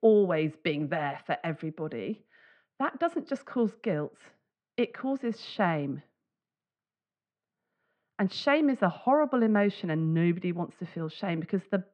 always being there for everybody that doesn't just cause guilt it causes shame and shame is a horrible emotion and nobody wants to feel shame because the